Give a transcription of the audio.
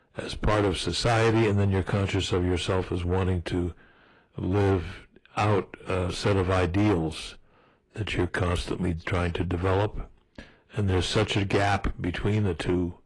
as part of society, and then you're conscious of yourself as wanting to live out a set of ideals that you're constantly trying to develop. And there's such a gap between the two